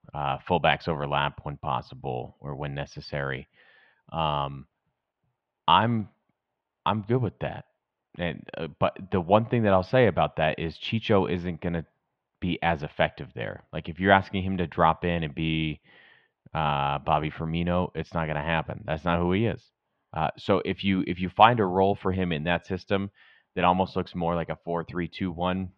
Uh, fullbacks overlap when possible or when necessary. Um, I'm I'm good with that. And, uh, but the one thing that I'll say about that is Chicho isn't going to be as effective there. Like if you're asking him to drop in and be uh, Bobby Firmino, it's not going to happen. That's not who he is. Uh, so if you if you find a role for him in that system, that almost looks more like a four three two one,